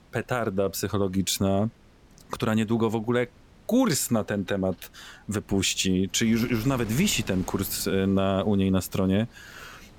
petarda psychologiczna. Która niedługo w ogóle kurs na ten temat wypuści, czy już, już nawet wisi ten kurs na u niej na stronie,